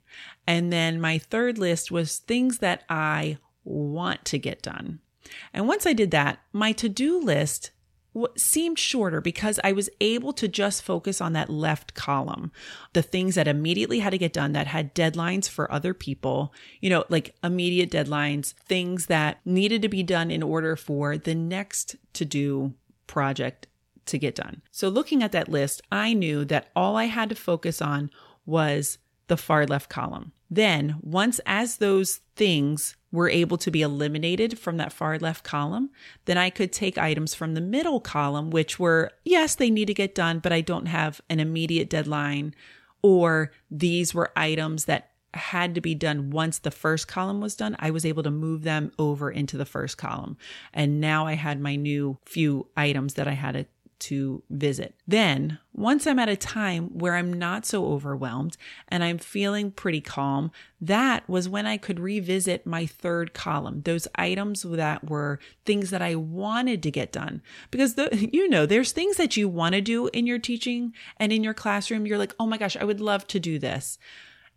And then my third list was things that I want to get done." And once I did that, my to-do list seemed shorter because i was able to just focus on that left column the things that immediately had to get done that had deadlines for other people you know like immediate deadlines things that needed to be done in order for the next to do project to get done so looking at that list i knew that all i had to focus on was the far left column then once as those things were able to be eliminated from that far left column, then I could take items from the middle column which were yes, they need to get done, but I don't have an immediate deadline or these were items that had to be done once the first column was done. I was able to move them over into the first column and now I had my new few items that I had to to visit then once i'm at a time where i'm not so overwhelmed and i'm feeling pretty calm that was when i could revisit my third column those items that were things that i wanted to get done because the, you know there's things that you want to do in your teaching and in your classroom you're like oh my gosh i would love to do this